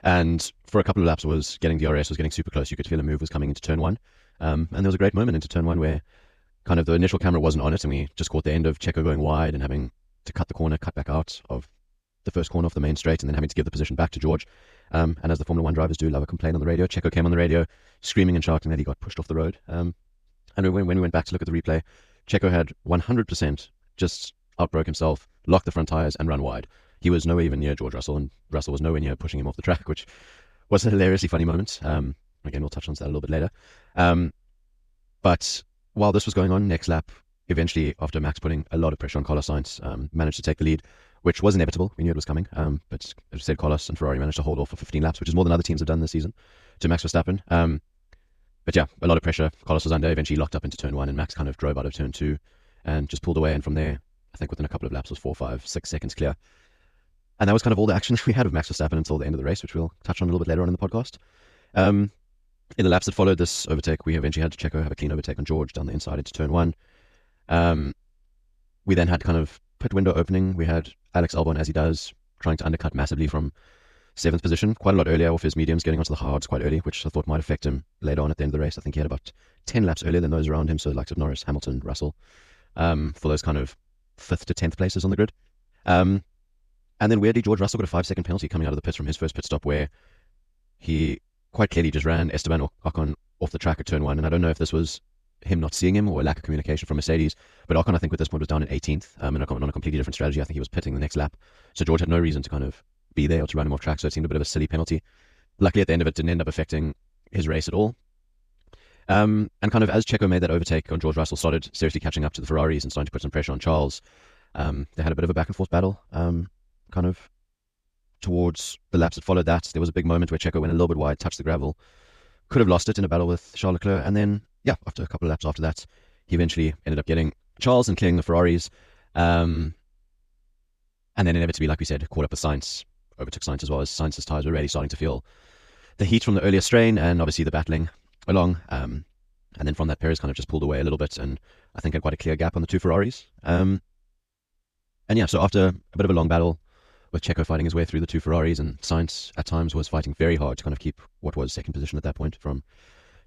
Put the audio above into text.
And. For a couple of laps, was getting DRS, was getting super close. You could feel a move was coming into turn one, um, and there was a great moment into turn one where, kind of, the initial camera wasn't on it, and we just caught the end of Checo going wide and having to cut the corner, cut back out of the first corner of the main straight, and then having to give the position back to George. Um, and as the Formula One drivers do, love a complaint on the radio. Checo came on the radio, screaming and shouting that he got pushed off the road. Um, and when we went back to look at the replay, Checo had 100% just outbroke himself, locked the front tires, and run wide. He was nowhere even near George Russell, and Russell was nowhere near pushing him off the track, which was a hilariously funny moment. Um, again, we'll touch on that a little bit later. Um, but while this was going on, next lap eventually, after max putting a lot of pressure on carlos sainz, um, managed to take the lead, which was inevitable. we knew it was coming. Um, but, as you said, carlos and ferrari managed to hold off for 15 laps, which is more than other teams have done this season, to max verstappen. Um, but, yeah, a lot of pressure. carlos was under, eventually locked up into turn one, and max kind of drove out of turn two and just pulled away. and from there, i think within a couple of laps, it was four, five, six seconds clear. And that was kind of all the action that we had of Max Verstappen until the end of the race, which we'll touch on a little bit later on in the podcast. Um, in the laps that followed this overtake, we eventually had Checo have a clean overtake on George down the inside into Turn One. Um, we then had kind of pit window opening. We had Alex Albon as he does, trying to undercut massively from. Seventh position, quite a lot earlier off his mediums, getting onto the hards quite early, which I thought might affect him later on at the end of the race. I think he had about 10 laps earlier than those around him, so the likes of Norris, Hamilton, Russell, um, for those kind of fifth to 10th places on the grid. um, And then weirdly, George Russell got a five second penalty coming out of the pits from his first pit stop, where he quite clearly just ran Esteban Ocon. Off the track at Turn One, and I don't know if this was him not seeing him or a lack of communication from Mercedes. But Ocon, I think, at this point was down in 18th, um, and on a completely different strategy. I think he was pitting the next lap, so George had no reason to kind of be there or to run him off track. So it seemed a bit of a silly penalty. Luckily, at the end of it, didn't end up affecting his race at all. Um, and kind of as Checo made that overtake on George Russell, started seriously catching up to the Ferraris and starting to put some pressure on Charles, um, they had a bit of a back-and-forth battle, um, kind of towards the laps that followed that. There was a big moment where Checo went a little bit wide, touched the gravel, could have lost it in a battle with Charles Leclerc. And then, yeah, after a couple of laps after that, he eventually ended up getting Charles and clearing the Ferraris. Um, and then inevitably, like we said, caught up with science, overtook science as well as science's tires were really starting to feel the heat from the earlier strain and obviously the battling along. Um, and then from that, Perez kind of just pulled away a little bit and I think had quite a clear gap on the two Ferraris. Um, and yeah, so after a bit of a long battle. With Checo fighting his way through the two Ferraris, and Science at times was fighting very hard to kind of keep what was second position at that point from